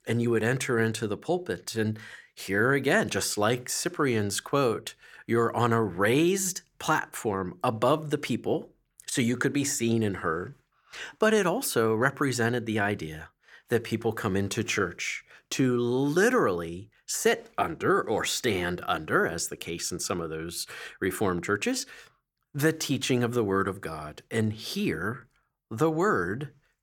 and you would enter into the pulpit. And here again, just like Cyprian's quote, you're on a raised Platform above the people so you could be seen and heard. But it also represented the idea that people come into church to literally sit under or stand under, as the case in some of those Reformed churches, the teaching of the Word of God and hear the Word